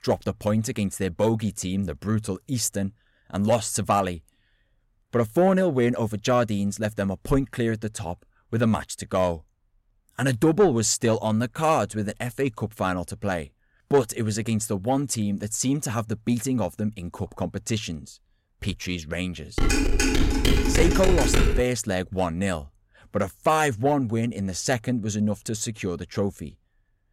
dropped a point against their bogey team, the brutal Eastern, and lost to Valley. But a 4-0 win over Jardines left them a point clear at the top with a match to go. And a double was still on the cards with an FA Cup final to play. But it was against the one team that seemed to have the beating of them in cup competitions, Petrie's Rangers. Seiko lost the first leg 1-0. But a 5 1 win in the second was enough to secure the trophy.